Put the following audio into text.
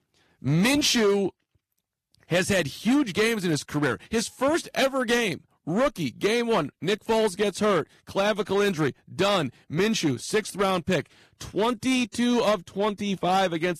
Minshew. Has had huge games in his career. His first ever game, rookie, game one, Nick Foles gets hurt, clavicle injury, done. Minshew, sixth round pick, 22 of 25